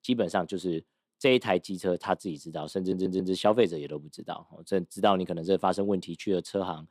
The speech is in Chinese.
基本上就是这一台机车他自己知道，甚至消费者也都不知道。这、哦、知道你可能是发生问题去了车行